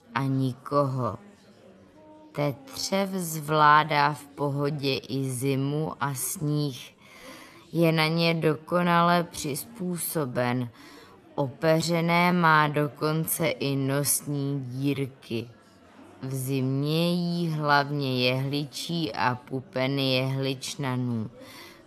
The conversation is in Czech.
a nikoho. Tetřev zvládá v pohodě i zimu a sníh, je na ně dokonale přizpůsoben, opeřené má dokonce i nosní dírky. V zimě jí hlavně jehličí a pupeny jehličnanů.